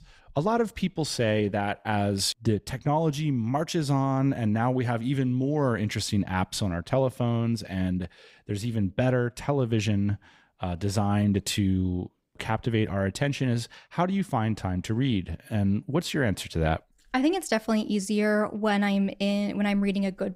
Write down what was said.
A lot of people say that as the technology marches on, and now we have even more interesting apps on our telephones, and there's even better television uh, designed to captivate our attention, is how do you find time to read? And what's your answer to that? i think it's definitely easier when i'm in when i'm reading a good